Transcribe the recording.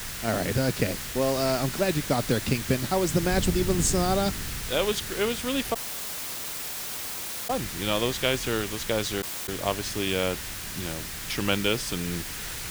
All right, okay. Well, uh, I'm glad you got there, Kingpin. How was the match with Evil Sonata? That was it was really fun. You know, those guys are those guys are obviously uh, you know. Tremendous, and